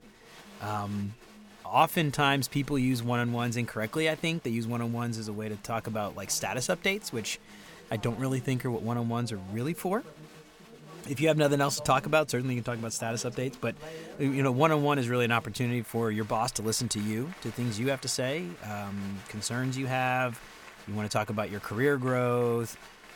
Um, oftentimes, people use one on ones incorrectly. I think they use one on ones as a way to talk about like status updates, which I don't really think are what one on ones are really for. If you have nothing else to talk about, certainly you can talk about status updates. But you know, one on one is really an opportunity for your boss to listen to you, to things you have to say, um, concerns you have. You want to talk about your career growth